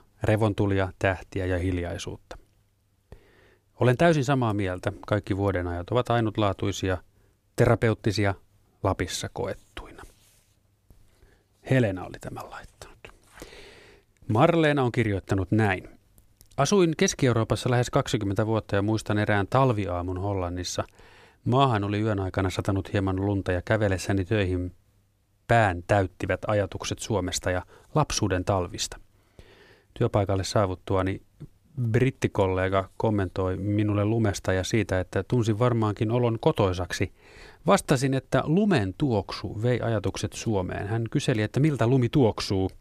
revontulia, tähtiä ja hiljaisuutta. Olen täysin samaa mieltä, kaikki vuodenajat ovat ainutlaatuisia, terapeuttisia Lapissa koettuina. Helena oli tämän laittanut. Marleena on kirjoittanut näin. Asuin Keski-Euroopassa lähes 20 vuotta ja muistan erään talviaamun Hollannissa. Maahan oli yön aikana satanut hieman lunta ja kävelessäni töihin pään täyttivät ajatukset Suomesta ja lapsuuden talvista. Työpaikalle saavuttuani brittikollega kommentoi minulle lumesta ja siitä, että tunsin varmaankin olon kotoisaksi. Vastasin, että lumen tuoksu vei ajatukset Suomeen. Hän kyseli, että miltä lumi tuoksuu.